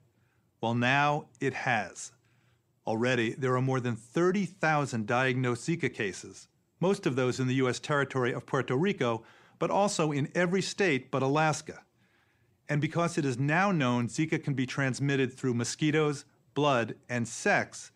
Well, now it has. Already, there are more than 30,000 diagnosed Zika cases, most of those in the U.S. territory of Puerto Rico, but also in every state but Alaska. And because it is now known Zika can be transmitted through mosquitoes, blood, and sex,